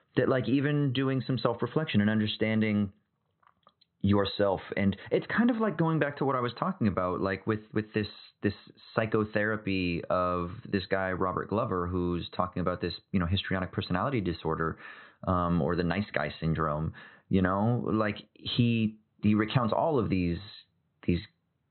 that like even doing some self-reflection and understanding yourself. And it's kind of like going back to what I was talking about, like with with this, this psychotherapy of this guy Robert Glover, who's talking about this, you know, histrionic personality disorder um, or the nice guy syndrome, you know, like he he recounts all of these, these